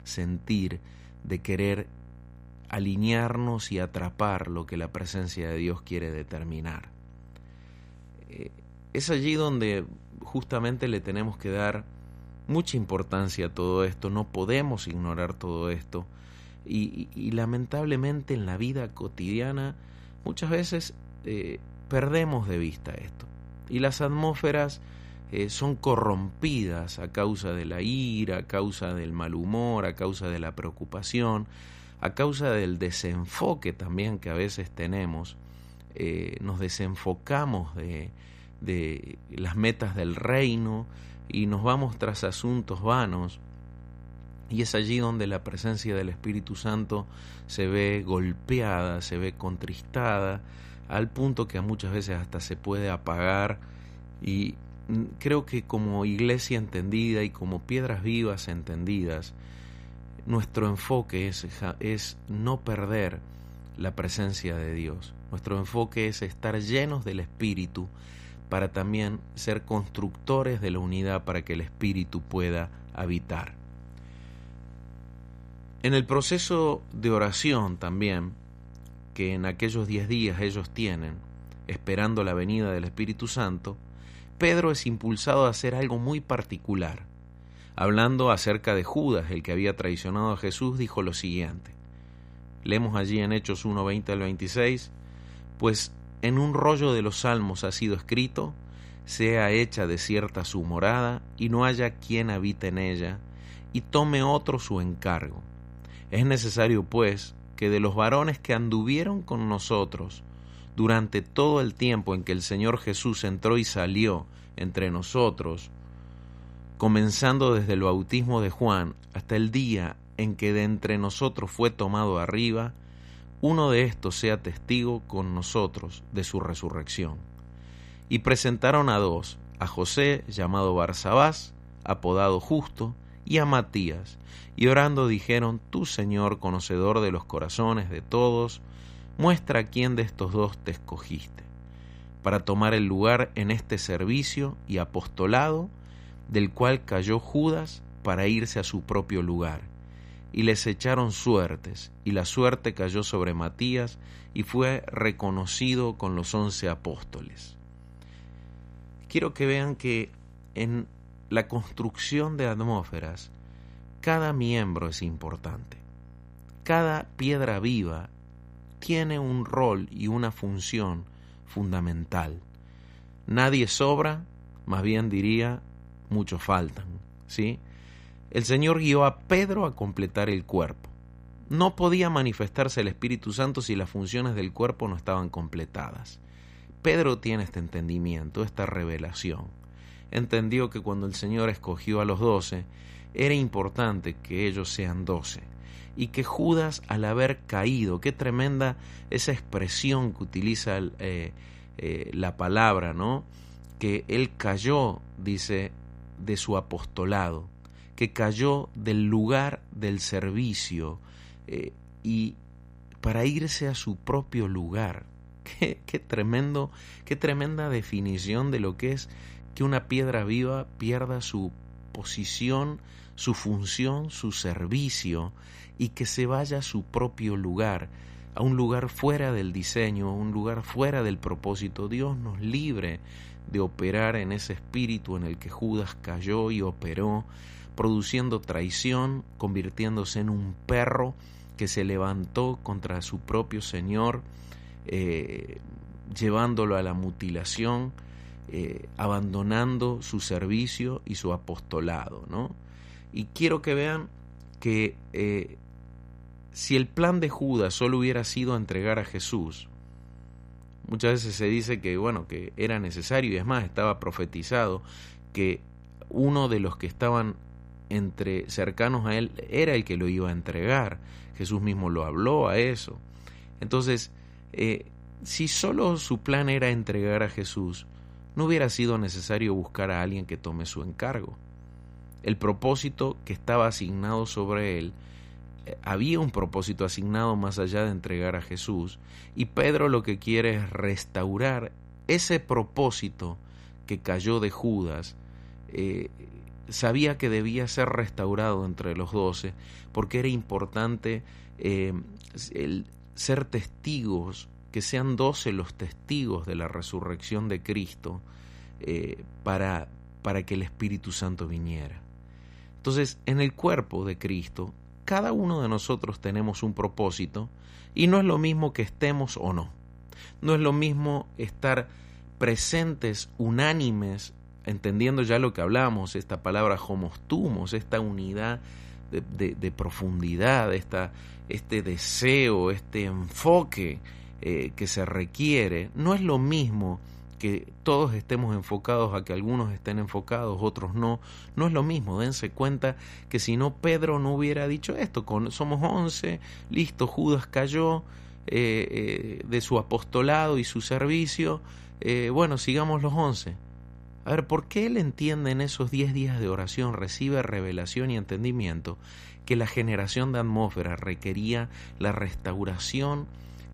sentir, de querer. Alinearnos y atrapar lo que la presencia de Dios quiere determinar. Eh, es allí donde justamente le tenemos que dar mucha importancia a todo esto, no podemos ignorar todo esto. Y, y, y lamentablemente en la vida cotidiana muchas veces eh, perdemos de vista esto. Y las atmósferas eh, son corrompidas a causa de la ira, a causa del mal humor, a causa de la preocupación. A causa del desenfoque también que a veces tenemos, eh, nos desenfocamos de, de las metas del reino, y nos vamos tras asuntos vanos, y es allí donde la presencia del Espíritu Santo se ve golpeada, se ve contristada, al punto que a muchas veces hasta se puede apagar. Y creo que como iglesia entendida y como piedras vivas entendidas, nuestro enfoque es, es no perder la presencia de Dios, nuestro enfoque es estar llenos del Espíritu para también ser constructores de la unidad para que el Espíritu pueda habitar. En el proceso de oración también, que en aquellos diez días ellos tienen, esperando la venida del Espíritu Santo, Pedro es impulsado a hacer algo muy particular. Hablando acerca de Judas, el que había traicionado a Jesús, dijo lo siguiente. Leemos allí en Hechos 1, veinte al 26, Pues en un rollo de los salmos ha sido escrito, Sea hecha de cierta su morada, y no haya quien habite en ella, y tome otro su encargo. Es necesario, pues, que de los varones que anduvieron con nosotros durante todo el tiempo en que el Señor Jesús entró y salió entre nosotros, comenzando desde el bautismo de Juan hasta el día en que de entre nosotros fue tomado arriba, uno de estos sea testigo con nosotros de su resurrección. Y presentaron a dos, a José llamado Barsabás, apodado Justo, y a Matías, y orando dijeron, tú Señor, conocedor de los corazones de todos, muestra a quién de estos dos te escogiste para tomar el lugar en este servicio y apostolado del cual cayó Judas para irse a su propio lugar. Y les echaron suertes, y la suerte cayó sobre Matías y fue reconocido con los once apóstoles. Quiero que vean que en la construcción de atmósferas, cada miembro es importante. Cada piedra viva tiene un rol y una función fundamental. Nadie sobra, más bien diría, muchos faltan, sí. El Señor guió a Pedro a completar el cuerpo. No podía manifestarse el Espíritu Santo si las funciones del cuerpo no estaban completadas. Pedro tiene este entendimiento, esta revelación. Entendió que cuando el Señor escogió a los doce era importante que ellos sean doce y que Judas, al haber caído, qué tremenda esa expresión que utiliza eh, eh, la palabra, ¿no? Que él cayó, dice de su apostolado, que cayó del lugar del servicio, eh, y para irse a su propio lugar. Qué, qué tremendo, qué tremenda definición de lo que es que una piedra viva pierda su posición, su función, su servicio, y que se vaya a su propio lugar, a un lugar fuera del diseño, a un lugar fuera del propósito. Dios nos libre de operar en ese espíritu en el que Judas cayó y operó produciendo traición convirtiéndose en un perro que se levantó contra su propio señor eh, llevándolo a la mutilación eh, abandonando su servicio y su apostolado no y quiero que vean que eh, si el plan de Judas solo hubiera sido entregar a Jesús Muchas veces se dice que bueno, que era necesario y es más estaba profetizado que uno de los que estaban entre cercanos a él era el que lo iba a entregar. Jesús mismo lo habló a eso. Entonces, eh, si solo su plan era entregar a Jesús, no hubiera sido necesario buscar a alguien que tome su encargo. El propósito que estaba asignado sobre él había un propósito asignado más allá de entregar a Jesús y Pedro lo que quiere es restaurar ese propósito que cayó de Judas eh, sabía que debía ser restaurado entre los doce porque era importante eh, el ser testigos que sean doce los testigos de la resurrección de Cristo eh, para para que el espíritu santo viniera entonces en el cuerpo de Cristo cada uno de nosotros tenemos un propósito y no es lo mismo que estemos o no. No es lo mismo estar presentes, unánimes, entendiendo ya lo que hablamos, esta palabra homostumos, esta unidad de, de, de profundidad, esta, este deseo, este enfoque eh, que se requiere. No es lo mismo que todos estemos enfocados, a que algunos estén enfocados, otros no, no es lo mismo, dense cuenta que si no Pedro no hubiera dicho esto, somos once, listo, Judas cayó eh, de su apostolado y su servicio, eh, bueno, sigamos los once. A ver, ¿por qué él entiende en esos diez días de oración, recibe revelación y entendimiento, que la generación de atmósfera requería la restauración